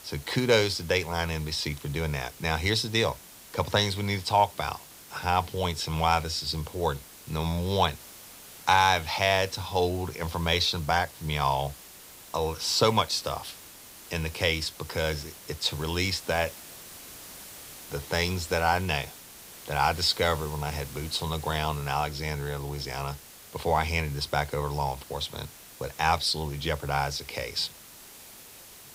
so, kudos to Dateline NBC for doing that. Now, here's the deal a couple things we need to talk about, high points, and why this is important. Number one, I've had to hold information back from y'all so much stuff in the case because it's to release that the things that I know that I discovered when I had boots on the ground in Alexandria, Louisiana, before I handed this back over to law enforcement, would absolutely jeopardize the case.